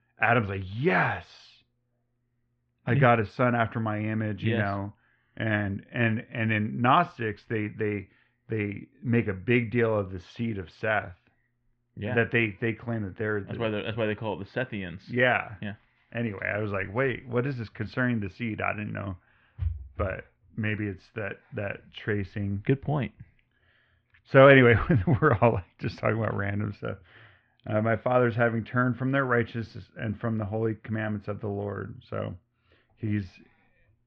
adam's like yes i yeah. got a son after my image you yes. know and and and in gnostics they they they make a big deal of the seed of seth yeah that they they claim that they're, the, that's why they're that's why they call it the sethians yeah Yeah. anyway i was like wait what is this concerning the seed i didn't know but maybe it's that that tracing good point so anyway we're all like just talking about random stuff uh, my father's having turned from their righteousness and from the holy commandments of the lord so he's